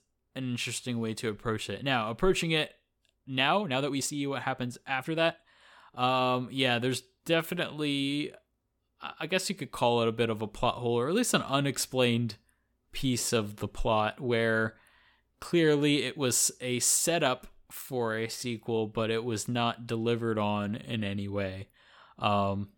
an interesting way to approach it now approaching it now now that we see what happens after that um yeah there's definitely i guess you could call it a bit of a plot hole or at least an unexplained piece of the plot where Clearly, it was a setup for a sequel, but it was not delivered on in any way. Um,